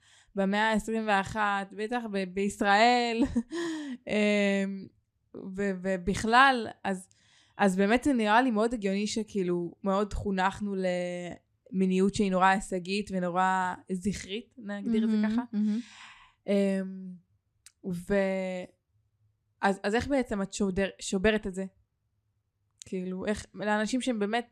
במאה ה-21, בטח ב- בישראל, ובכלל, ו- אז-, אז באמת נראה לי מאוד הגיוני שכאילו מאוד חונכנו ל... מיניות שהיא נורא הישגית ונורא זכרית, נגדיר את זה ככה. אז איך בעצם את שוברת את זה? כאילו, איך לאנשים שהם באמת